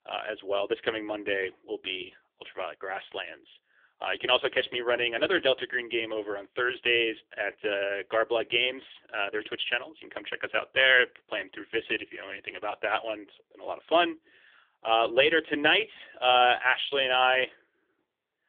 Uh, as well. This coming Monday will be Ultraviolet Grasslands. Uh, you can also catch me running another Delta Green game over on Thursdays at uh Garblog Games, uh, their Twitch channels. You can come check us out there. Play them through Visit if you know anything about that one. It's been a lot of fun. Uh, later tonight, uh, Ashley and I